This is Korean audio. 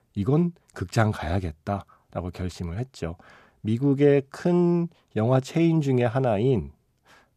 이건 극장 가야겠다라고 결심을 했죠. 미국의 큰 영화 체인 중에 하나인